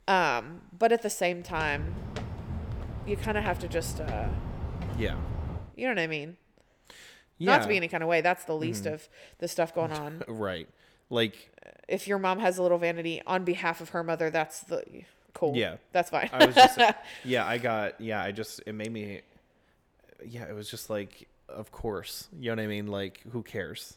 Um, but at the same time, you kind of have to just. Uh, yeah. You know what I mean? Yeah. Not to be any kind of way. That's the least mm. of the stuff going on. right. Like, if your mom has a little vanity on behalf of her mother, that's the cool yeah that's fine i was just yeah i got yeah i just it made me yeah it was just like of course you know what i mean like who cares